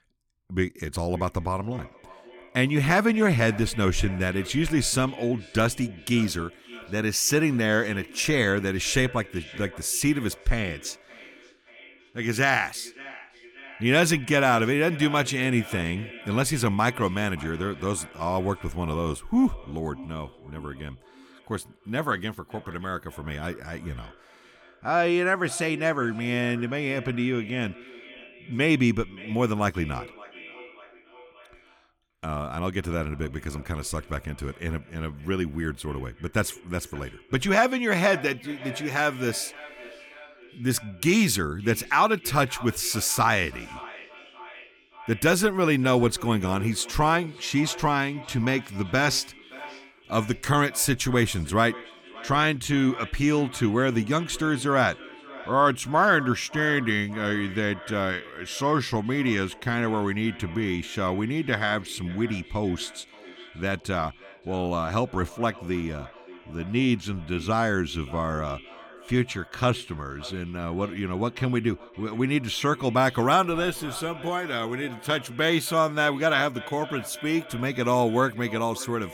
It's all about the bottom line. And you have in your head this notion that it's usually some old dusty geezer that is sitting there in a chair that is shaped like the like the seat of his pants, like his ass. He doesn't get out of it. He doesn't do much of anything unless he's a micromanager. There, those oh, I worked with one of those. Whew, Lord, no, never again. Of course, never again for corporate America for me. I, I you know, uh, you never say never, man. It may happen to you again, maybe, but more than likely not. Uh, and I'll get to that in a bit because I'm kind of sucked back into it in a in a really weird sort of way. But that's that's for later. But you have in your head that you, that you have this. This geezer that's out of touch with society that doesn't really know what's going on. he's trying she's trying to make the best of the current situations, right? Trying to appeal to where the youngsters are at, or oh, it's my understanding uh, that uh, social media is kind of where we need to be. so we need to have some witty posts that uh, will uh, help reflect the uh, the needs and desires of our uh, Future customers and uh, what you know. What can we do? We, we need to circle back around to this at some point. Uh, we need to touch base on that. We got to have the corporate speak to make it all work. Make it all sort of